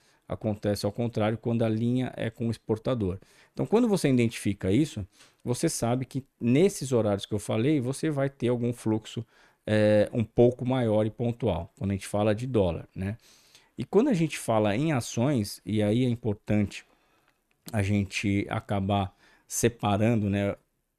acontece ao contrário, quando a linha é com o exportador. Então, quando você identifica isso, você sabe que nesses horários que eu falei, você vai ter algum fluxo é, um pouco maior e pontual, quando a gente fala de dólar. Né? E quando a gente fala em ações, e aí é importante a gente acabar separando né